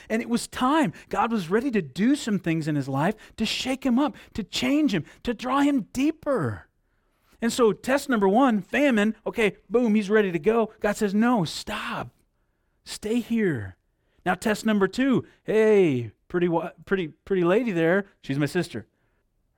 and it was time. god was ready to do some things in his life, to shake him up, to change him, to draw him deeper. and so test number one, famine. okay, boom, he's ready to go. god says, no, stop. stay here. now test number two, hey, pretty, pretty, pretty lady there, she's my sister.